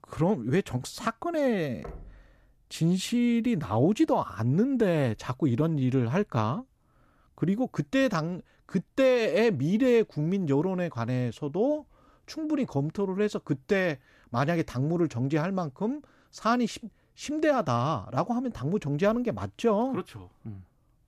그럼 왜 정, 사건에 진실이 나오지도 않는데 자꾸 이런 일을 할까? 그리고 그때 당, 그때의 미래의 국민 여론에 관해서도 충분히 검토를 해서 그때 만약에 당무를 정지할 만큼 사안이 심, 대하다라고 하면 당무 정지하는 게 맞죠? 그렇죠. 음.